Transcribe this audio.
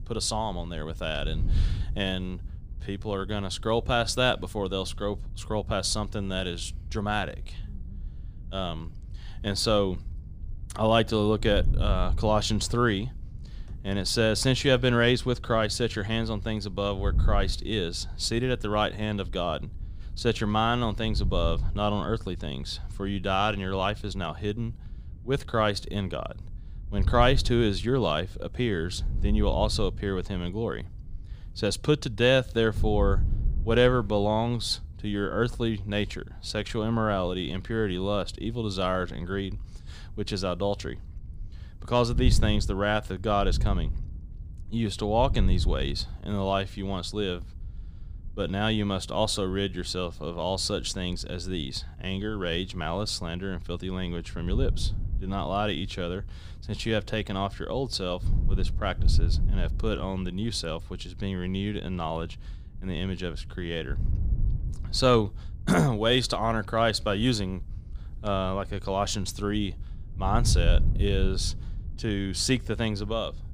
put a psalm on there with that. And, and people are going to scroll past that before they'll scroll, scroll past something that is dramatic. Mm-hmm. Um, and so I like to look at uh, Colossians 3 and it says since you have been raised with Christ set your hands on things above where Christ is seated at the right hand of God set your mind on things above not on earthly things for you died and your life is now hidden with Christ in God when Christ who is your life appears then you will also appear with him in glory it says put to death therefore whatever belongs to your earthly nature sexual immorality impurity lust evil desires and greed which is adultery because of these things, the wrath of God is coming. You used to walk in these ways in the life you once lived, but now you must also rid yourself of all such things as these anger, rage, malice, slander, and filthy language from your lips. Do not lie to each other, since you have taken off your old self with its practices and have put on the new self, which is being renewed in knowledge in the image of its creator. So, ways to honor Christ by using, uh, like, a Colossians 3 mindset is. To seek the things above,